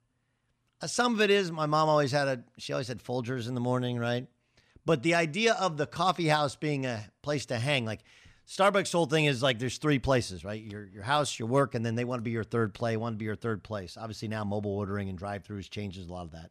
uh, some of it is my mom always had a she always had Folgers in the morning right? But the idea of the coffee house being a place to hang, like Starbucks' whole thing is like there's three places, right? Your, your house, your work, and then they want to be your third play, want to be your third place. Obviously, now mobile ordering and drive-throughs changes a lot of that.